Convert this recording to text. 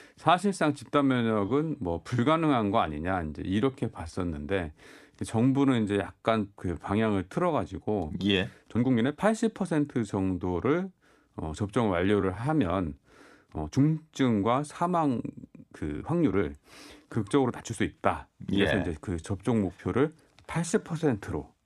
사실상 집단 면역은 뭐 불가능한 거 아니냐 이제 이렇게 봤었는데 정부는 이제 약간 그 방향을 틀어 가지고 예. 전 국민의 80% 정도를 어, 접종 완료를 하면 어, 중증과 사망 그 확률을 극적으로 낮출 수 있다. 그래서 예. 이제 그 접종 목표를 8 0로